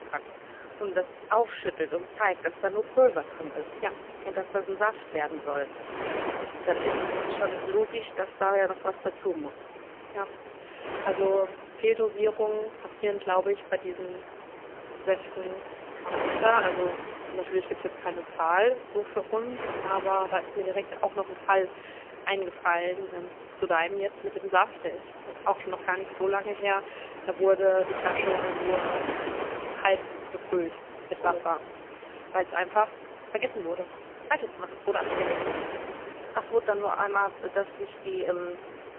und das aufschüttelt und zeigt, dass da nur Pulver drin ist ja. und dass das ein Saft werden soll, dann ist schon logisch, dass da ja noch was dazu muss. Ja, also Fehldosierungen passieren, glaube ich, bei diesen Säften schon öfter. Also, natürlich gibt es jetzt keine Zahl so für uns, aber da ist mir direkt auch noch ein Fall eingefallen, ähm, zu deinem jetzt mit dem Saft, der ist auch schon noch gar nicht so lange her, da wurde die Flasche nur halb befüllt mit Gut. Wasser, weil es einfach vergessen wurde, weiterzumachen. Es wurde einfach vergessen. Ach, wurde dann nur einmal, dass sich die, ähm,